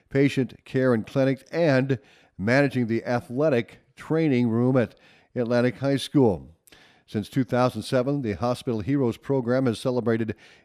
patient care and clinics, and managing the athletic training room at Atlantic High School. Since 2007, the Hospital Heroes program has celebrated